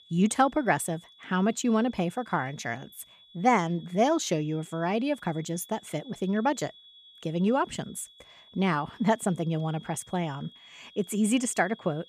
You tell Progressive how much you want to pay for car insurance. Then they'll show you a variety of coverages that fit within your budget, giving you options. Now, that's something you'll want to press play on. It's easy to start a quote,